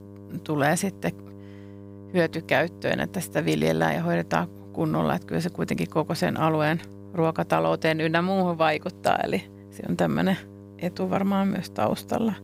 tulee sitten hyötykäyttöön, että sitä viljellään ja hoidetaan kunnolla. että kyllä se kuitenkin koko sen alueen ruokatalouteen ynnä muuhun vaikuttaa, eli se on tämmöinen etu varmaan myös taustalla.